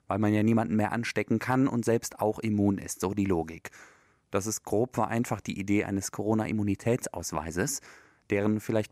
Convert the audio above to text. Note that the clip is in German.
weil man ja niemanden mehr anstecken kann und selbst auch immun ist, so die Logik. Das ist grob war einfach die Idee eines Corona-Immunitätsausweises, deren